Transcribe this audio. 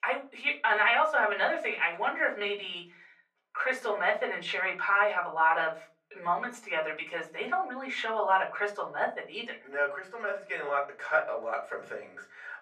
I he, and I also have another thing. I yeah. wonder if maybe Crystal Method and Sherry Pie have a lot of moments together because they don't really show a lot of Crystal Method either. No, Crystal Method is getting a lot cut, a lot from things.